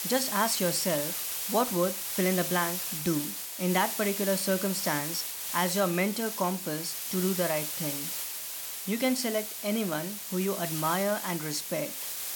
just ask yourself what would fill in the blank do in that particular circumstance as your mentor compass to do the right thing. You can select anyone who you admire and respect.